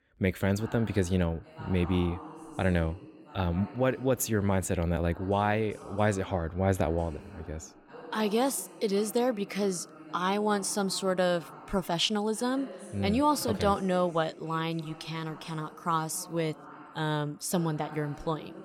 Make friends with them because you know maybe I don't know um, what what's your mindset on that like why why is it hard why is that wall there I guess I guess it is there because I want some sort of professionalism mm, and you also okay. don't know what line you can or cannot cross with um, someone that you're employing